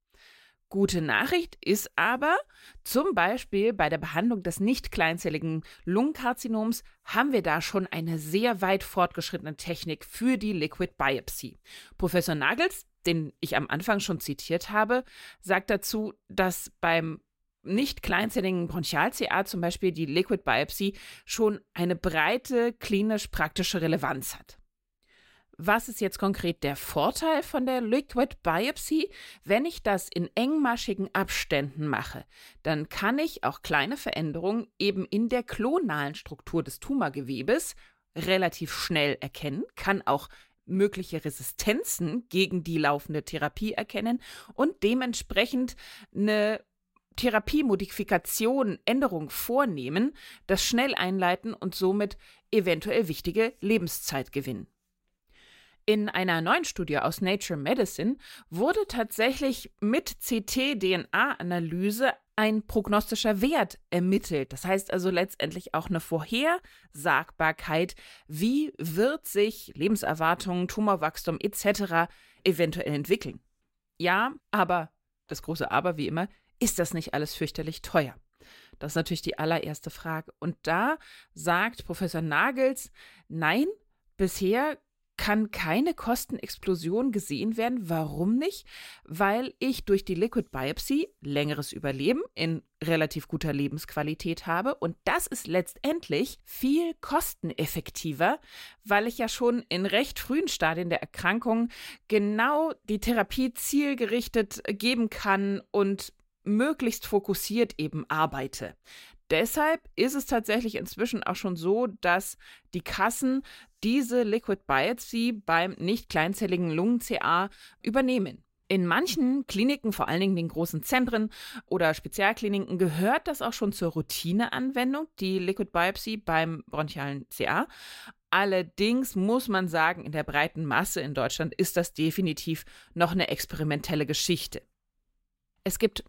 Gute Nachricht ist aber, zum Beispiel bei der Behandlung des nicht kleinzelligen Lungenkarzinoms haben wir da schon eine sehr weit fortgeschrittene Technik für die Liquid Biopsy. Professor Nagels, den ich am Anfang schon zitiert habe, sagt dazu, dass beim nicht kleinzelligen Bronchial CA zum Beispiel die Liquid Biopsy schon eine breite klinisch praktische Relevanz hat. Was ist jetzt konkret der Vorteil von der Liquid Biopsy? Wenn ich das in engmaschigen Abständen mache, dann kann ich auch kleine Veränderungen eben in der klonalen Struktur des Tumorgewebes relativ schnell erkennen, kann auch mögliche Resistenzen gegen die laufende Therapie erkennen und dementsprechend eine Therapiemodifikation, Änderung vornehmen, das schnell einleiten und somit eventuell wichtige Lebenszeit gewinnen. In einer neuen Studie aus Nature Medicine wurde tatsächlich mit CT-DNA-Analyse ein prognostischer Wert ermittelt. Das heißt also letztendlich auch eine Vorhersagbarkeit, wie wird sich Lebenserwartung, Tumorwachstum etc. eventuell entwickeln. Ja, aber das große Aber, wie immer, ist das nicht alles fürchterlich teuer? Das ist natürlich die allererste Frage. Und da sagt Professor Nagels, nein, bisher. Kann keine Kostenexplosion gesehen werden. Warum nicht? Weil ich durch die Liquid Biopsy längeres Überleben in relativ guter Lebensqualität habe. Und das ist letztendlich viel kosteneffektiver, weil ich ja schon in recht frühen Stadien der Erkrankung genau die Therapie zielgerichtet geben kann und möglichst fokussiert eben arbeite. Deshalb ist es tatsächlich inzwischen auch schon so, dass die Kassen diese Liquid Biopsy beim nicht kleinzelligen Lungen-CA übernehmen. In manchen Kliniken, vor allen Dingen den großen Zentren oder Spezialkliniken, gehört das auch schon zur Routineanwendung, die Liquid Biopsy beim bronchialen CA. Allerdings muss man sagen, in der breiten Masse in Deutschland ist das definitiv noch eine experimentelle Geschichte. Es gibt